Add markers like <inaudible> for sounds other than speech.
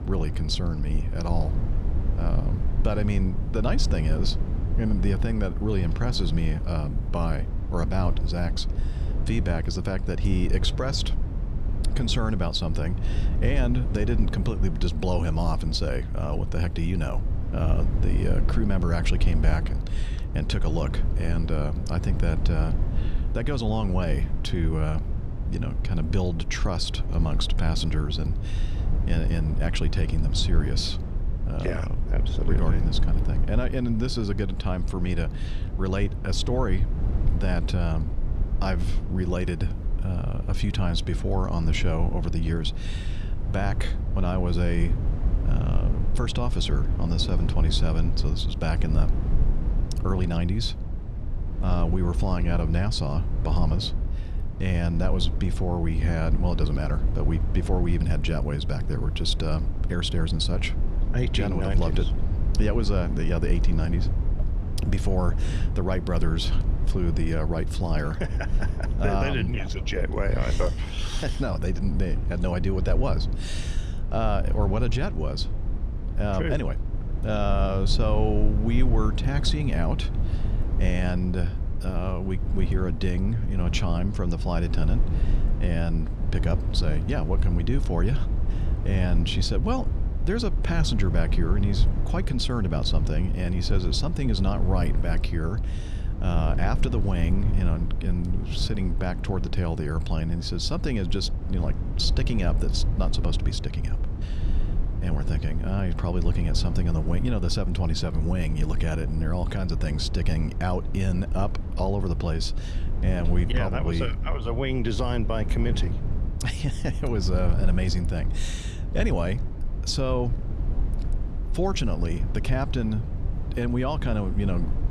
really concern me at all. Um, But I mean, the nice thing is, and the thing that really impresses me uh, by or about Zach's feedback is the fact that he expressed concern about something and they didn't completely just blow him off and say oh, what the heck do you know uh, the uh, crew member actually came back and, and took a look and uh, I think that uh, that goes a long way to uh, you know kind of build trust amongst passengers and in actually taking them serious uh, yeah absolutely regarding this kind of thing and I and this is a good time for me to relate a story that um, I've related uh, a few times before on the show over the years back when I was a uh, first officer on the 727 so this was back in the early 90s uh, we were flying out of Nassau Bahamas and that was before we had well it doesn't matter but we before we even had jetways back there were just uh, air stairs and such 1890s. I would have loved it yeah, it was uh, the, yeah the 1890s before the Wright brothers, Flew the uh, right flyer. <laughs> um, they, they didn't use a jetway either. <laughs> no, they didn't. They had no idea what that was, uh, or what a jet was. Uh, anyway, uh, so we were taxiing out, and uh, we we hear a ding, you know, a chime from the flight attendant, and pick up and say, "Yeah, what can we do for you?" And she said, "Well, there's a passenger back here, and he's quite concerned about something, and he says that something is not right back here." Uh, after the wing, you know, and, and sitting back toward the tail of the airplane, and he says something is just you know like sticking up that's not supposed to be sticking up, and we're thinking oh, he's probably looking at something on the wing. You know, the seven twenty seven wing. You look at it, and there are all kinds of things sticking out, in, up, all over the place, and we yeah, probably that was, a, that was a wing designed by committee. <laughs> it was uh, an amazing thing. Anyway, so fortunately, the captain and we all kind of you know.